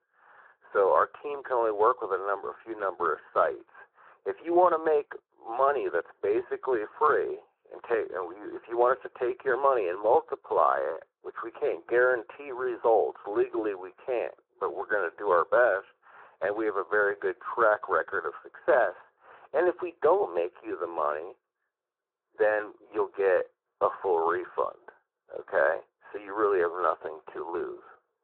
So our team can only work with a number, a few number of sites. If you want to make money that's basically free and take, and we, if you want us to take your money and multiply it, which we can't guarantee results legally, we can't, but we're going to do our best. And we have a very good track record of success. And if we don't make you the money, then you'll get a full refund. Okay, so you really have nothing to lose.